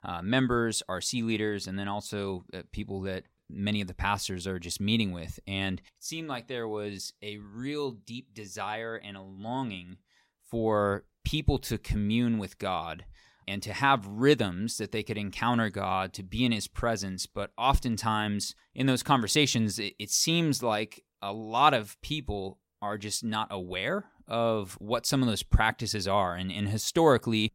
uh, members, our sea leaders, and then also uh, people that many of the pastors are just meeting with. And it seemed like there was a real deep desire and a longing for people to commune with God and to have rhythms that they could encounter God, to be in His presence. But oftentimes, in those conversations, it, it seems like a lot of people are just not aware. Of what some of those practices are. And, and historically,